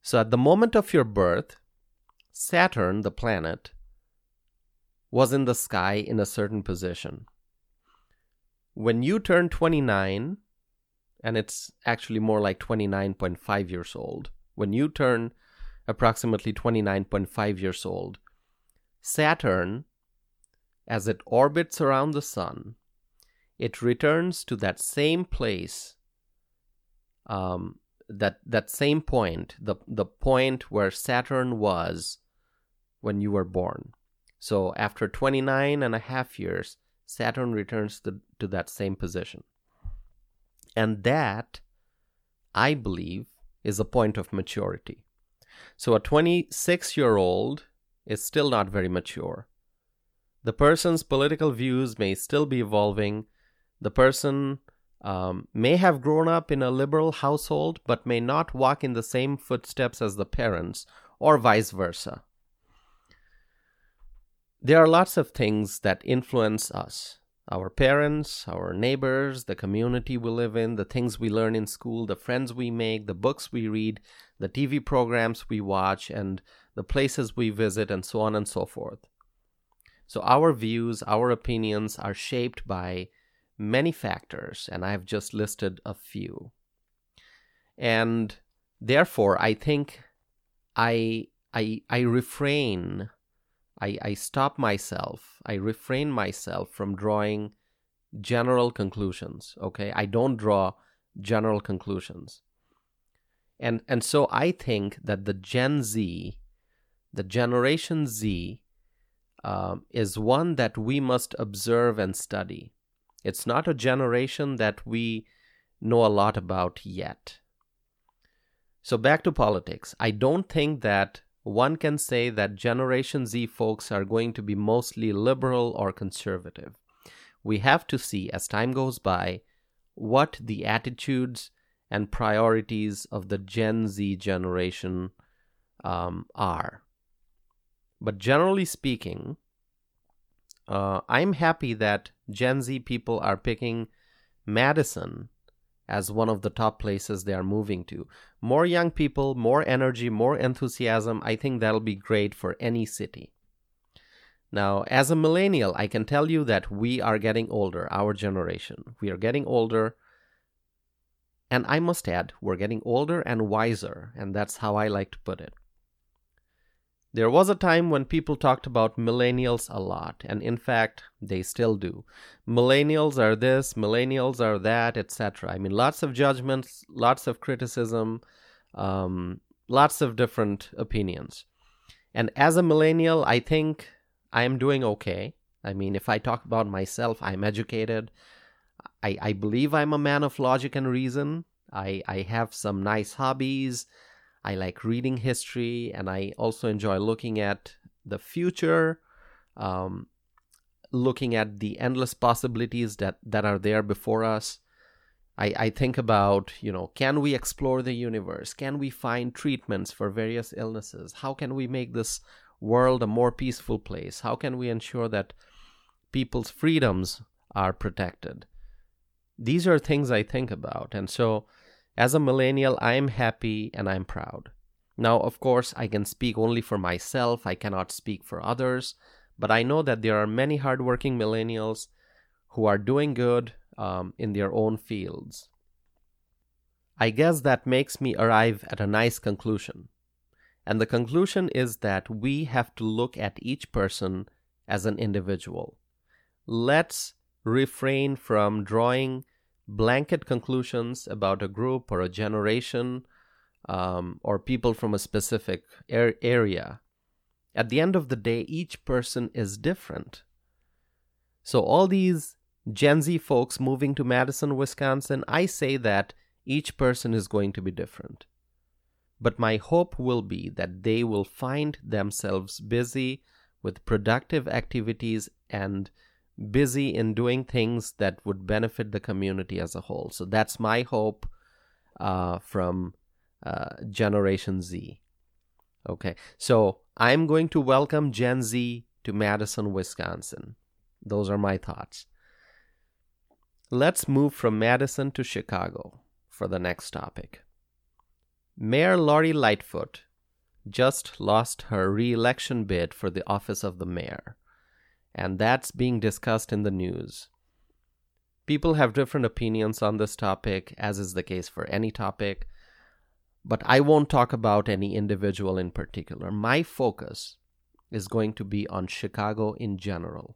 so at the moment of your birth, saturn, the planet, was in the sky in a certain position. when you turn 29, and it's actually more like 29.5 years old, when you turn approximately 29.5 years old, saturn, as it orbits around the sun, it returns to that same place. Um, that that same point the the point where saturn was when you were born so after twenty nine and a half years saturn returns to, to that same position and that i believe is a point of maturity so a twenty six year old is still not very mature the person's political views may still be evolving the person um, may have grown up in a liberal household but may not walk in the same footsteps as the parents or vice versa. There are lots of things that influence us our parents, our neighbors, the community we live in, the things we learn in school, the friends we make, the books we read, the TV programs we watch, and the places we visit, and so on and so forth. So, our views, our opinions are shaped by many factors and i've just listed a few and therefore i think i i i refrain I, I stop myself i refrain myself from drawing general conclusions okay i don't draw general conclusions and and so i think that the gen z the generation z uh, is one that we must observe and study it's not a generation that we know a lot about yet. So, back to politics. I don't think that one can say that Generation Z folks are going to be mostly liberal or conservative. We have to see, as time goes by, what the attitudes and priorities of the Gen Z generation um, are. But generally speaking, uh, I'm happy that. Gen Z people are picking Madison as one of the top places they are moving to. More young people, more energy, more enthusiasm. I think that'll be great for any city. Now, as a millennial, I can tell you that we are getting older, our generation. We are getting older. And I must add, we're getting older and wiser. And that's how I like to put it. There was a time when people talked about millennials a lot, and in fact, they still do. Millennials are this, millennials are that, etc. I mean, lots of judgments, lots of criticism, um, lots of different opinions. And as a millennial, I think I am doing okay. I mean, if I talk about myself, I'm educated. I, I believe I'm a man of logic and reason. I, I have some nice hobbies i like reading history and i also enjoy looking at the future um, looking at the endless possibilities that, that are there before us I, I think about you know can we explore the universe can we find treatments for various illnesses how can we make this world a more peaceful place how can we ensure that people's freedoms are protected these are things i think about and so as a millennial, I am happy and I am proud. Now, of course, I can speak only for myself, I cannot speak for others, but I know that there are many hardworking millennials who are doing good um, in their own fields. I guess that makes me arrive at a nice conclusion. And the conclusion is that we have to look at each person as an individual. Let's refrain from drawing Blanket conclusions about a group or a generation um, or people from a specific ar- area. At the end of the day, each person is different. So, all these Gen Z folks moving to Madison, Wisconsin, I say that each person is going to be different. But my hope will be that they will find themselves busy with productive activities and Busy in doing things that would benefit the community as a whole. So that's my hope uh, from uh, Generation Z. Okay, so I'm going to welcome Gen Z to Madison, Wisconsin. Those are my thoughts. Let's move from Madison to Chicago for the next topic. Mayor Laurie Lightfoot just lost her reelection bid for the office of the mayor. And that's being discussed in the news. People have different opinions on this topic, as is the case for any topic, but I won't talk about any individual in particular. My focus is going to be on Chicago in general.